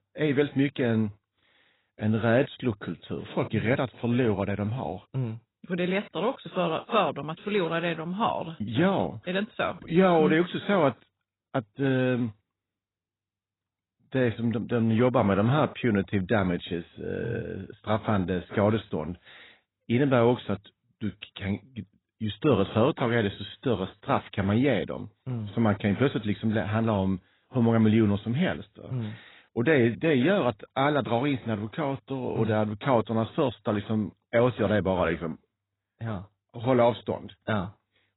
är väldigt mycket en, en rädslokultur. Folk är rädda att förlora det de har. För mm. det är lättare också för, för dem att förlora det de har. Ja. Är det inte så? Ja, och mm. det är också så att... att det som de, de jobbar med de här punitive damages, äh, straffande skadestånd, innebär också att du kan, ju större ett företag är, det, desto större straff kan man ge dem. Mm. Så man kan plötsligt liksom handla om hur många miljoner som helst. Då. Mm. Och det, det gör att alla drar in sina advokater och mm. det advokaternas första liksom, åtgärd är bara liksom, att ja. hålla avstånd. Ja.